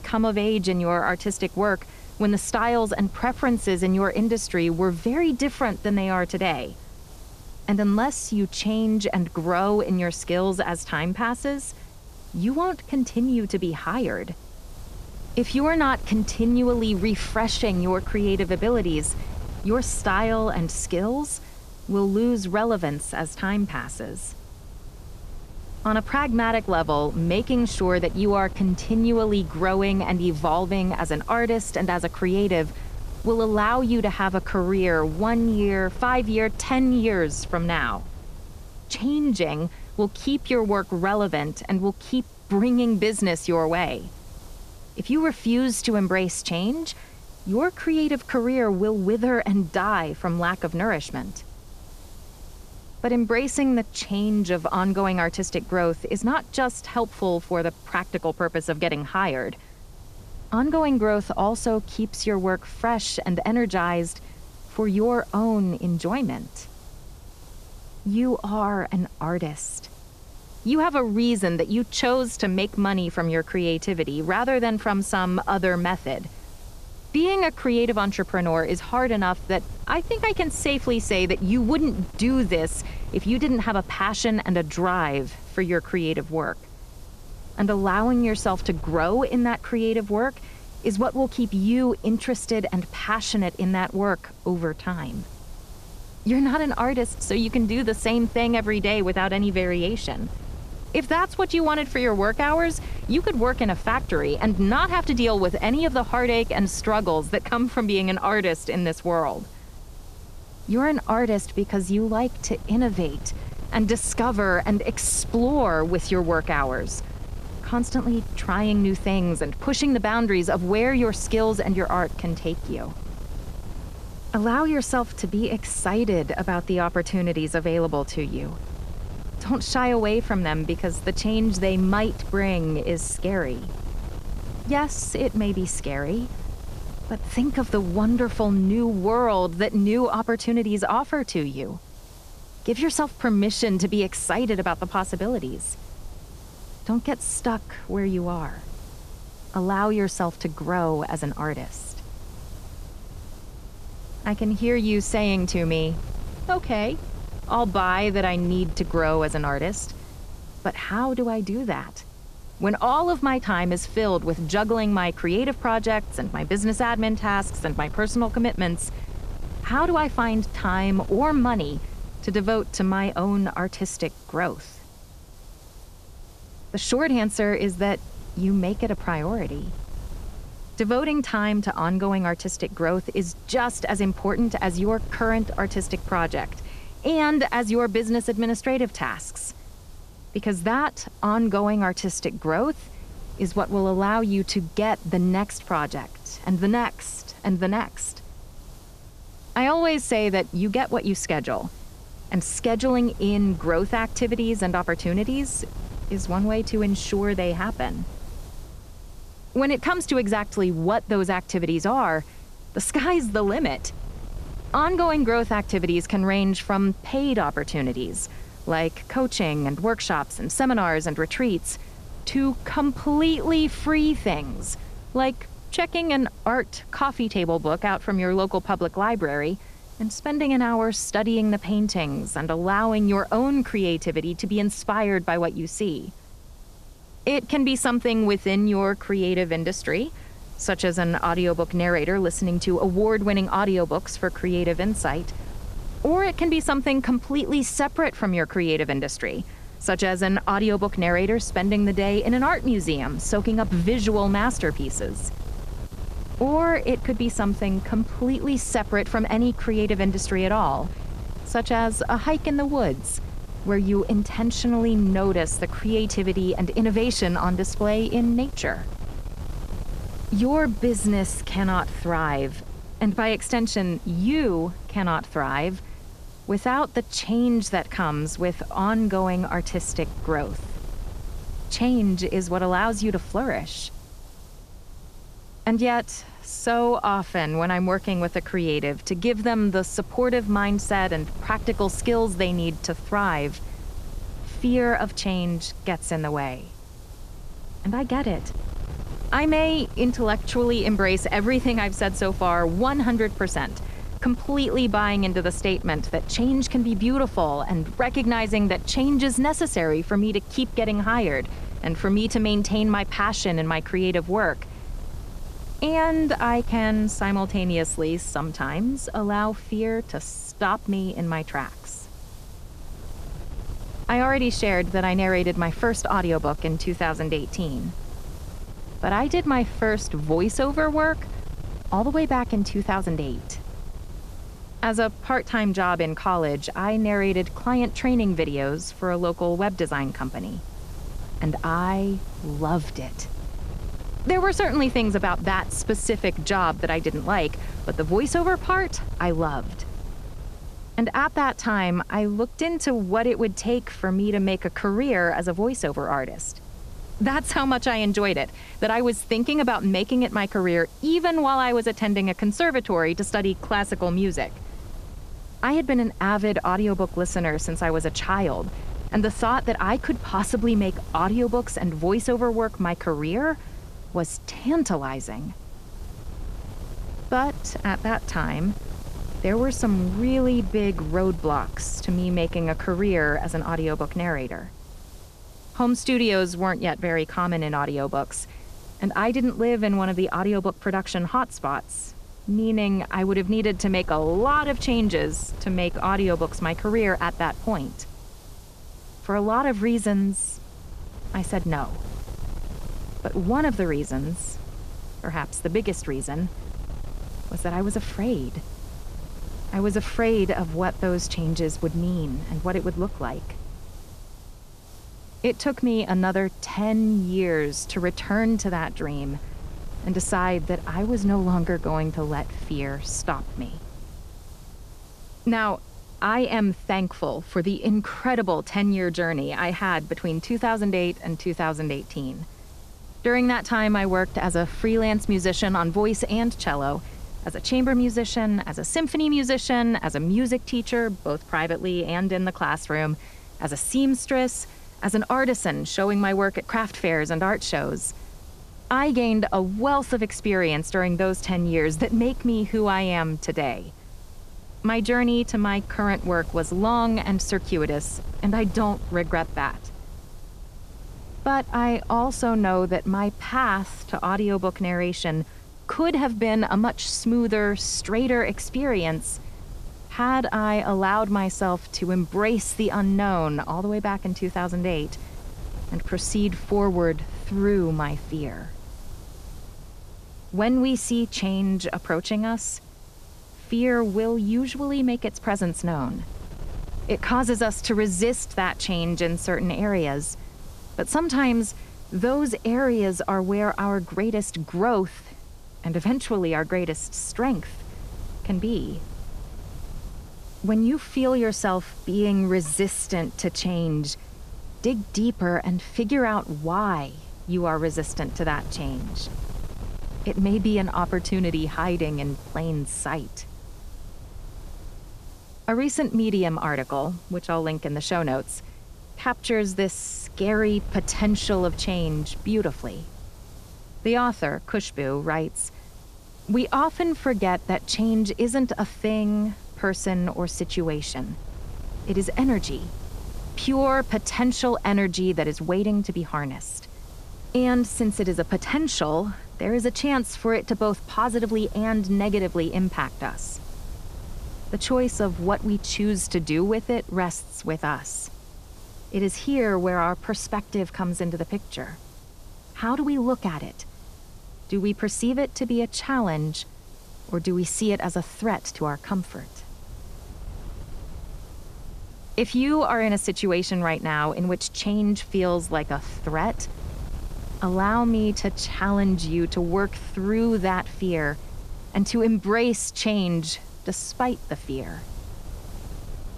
come of age in your artistic work when the styles and preferences in your industry were very different than they are today. And unless you change and grow in your skills as time passes, you won't continue to be hired. If you are not continually refreshing your creative abilities, your style and skills, will lose relevance as time passes on a pragmatic level making sure that you are continually growing and evolving as an artist and as a creative will allow you to have a career 1 year 5 year 10 years from now changing will keep your work relevant and will keep bringing business your way if you refuse to embrace change your creative career will wither and die from lack of nourishment but embracing the change of ongoing artistic growth is not just helpful for the practical purpose of getting hired. Ongoing growth also keeps your work fresh and energized for your own enjoyment. You are an artist. You have a reason that you chose to make money from your creativity rather than from some other method. Being a creative entrepreneur is hard enough that I think I can safely say that you wouldn't do this if you didn't have a passion and a drive for your creative work. And allowing yourself to grow in that creative work is what will keep you interested and passionate in that work over time. You're not an artist, so you can do the same thing every day without any variation. If that's what you wanted for your work hours, you could work in a factory and not have to deal with any of the heartache and struggles that come from being an artist in this world. You're an artist because you like to innovate and discover and explore with your work hours, constantly trying new things and pushing the boundaries of where your skills and your art can take you. Allow yourself to be excited about the opportunities available to you. Don't shy away from them because the change they might bring is scary. Yes, it may be scary. But think of the wonderful new world that new opportunities offer to you. Give yourself permission to be excited about the possibilities. Don't get stuck where you are. Allow yourself to grow as an artist. I can hear you saying to me, OK, I'll buy that I need to grow as an artist, but how do I do that? When all of my time is filled with juggling my creative projects and my business admin tasks and my personal commitments, how do I find time or money to devote to my own artistic growth? The short answer is that you make it a priority. Devoting time to ongoing artistic growth is just as important as your current artistic project and as your business administrative tasks. Because that ongoing artistic growth is what will allow you to get the next project and the next and the next. I always say that you get what you schedule, and scheduling in growth activities and opportunities is one way to ensure they happen. When it comes to exactly what those activities are, the sky's the limit. Ongoing growth activities can range from paid opportunities. Like coaching and workshops and seminars and retreats, to completely free things, like checking an art coffee table book out from your local public library and spending an hour studying the paintings and allowing your own creativity to be inspired by what you see. It can be something within your creative industry, such as an audiobook narrator listening to award winning audiobooks for creative insight. Or it can be something completely separate from your creative industry, such as an audiobook narrator spending the day in an art museum soaking up visual masterpieces. Or it could be something completely separate from any creative industry at all, such as a hike in the woods, where you intentionally notice the creativity and innovation on display in nature. Your business cannot thrive. And by extension, you cannot thrive without the change that comes with ongoing artistic growth. Change is what allows you to flourish. And yet, so often when I'm working with a creative to give them the supportive mindset and practical skills they need to thrive, fear of change gets in the way. And I get it i may intellectually embrace everything i've said so far 100% completely buying into the statement that change can be beautiful and recognizing that change is necessary for me to keep getting hired and for me to maintain my passion in my creative work and i can simultaneously sometimes allow fear to stop me in my tracks i already shared that i narrated my first audiobook in 2018 but I did my first voiceover work all the way back in 2008. As a part time job in college, I narrated client training videos for a local web design company. And I loved it. There were certainly things about that specific job that I didn't like, but the voiceover part, I loved. And at that time, I looked into what it would take for me to make a career as a voiceover artist. That's how much I enjoyed it, that I was thinking about making it my career even while I was attending a conservatory to study classical music. I had been an avid audiobook listener since I was a child, and the thought that I could possibly make audiobooks and voiceover work my career was tantalizing. But at that time, there were some really big roadblocks to me making a career as an audiobook narrator. Home studios weren't yet very common in audiobooks, and I didn't live in one of the audiobook production hotspots, meaning I would have needed to make a lot of changes to make audiobooks my career at that point. For a lot of reasons, I said no. But one of the reasons, perhaps the biggest reason, was that I was afraid. I was afraid of what those changes would mean and what it would look like. It took me another 10 years to return to that dream and decide that I was no longer going to let fear stop me. Now, I am thankful for the incredible 10 year journey I had between 2008 and 2018. During that time, I worked as a freelance musician on voice and cello, as a chamber musician, as a symphony musician, as a music teacher, both privately and in the classroom, as a seamstress. As an artisan showing my work at craft fairs and art shows, I gained a wealth of experience during those 10 years that make me who I am today. My journey to my current work was long and circuitous, and I don't regret that. But I also know that my path to audiobook narration could have been a much smoother, straighter experience. Had I allowed myself to embrace the unknown all the way back in 2008 and proceed forward through my fear? When we see change approaching us, fear will usually make its presence known. It causes us to resist that change in certain areas, but sometimes those areas are where our greatest growth and eventually our greatest strength can be. When you feel yourself being resistant to change, dig deeper and figure out why you are resistant to that change. It may be an opportunity hiding in plain sight. A recent Medium article, which I'll link in the show notes, captures this scary potential of change beautifully. The author, Cushbu, writes, we often forget that change isn't a thing, person, or situation. It is energy, pure potential energy that is waiting to be harnessed. And since it is a potential, there is a chance for it to both positively and negatively impact us. The choice of what we choose to do with it rests with us. It is here where our perspective comes into the picture. How do we look at it? Do we perceive it to be a challenge, or do we see it as a threat to our comfort? If you are in a situation right now in which change feels like a threat, allow me to challenge you to work through that fear and to embrace change despite the fear.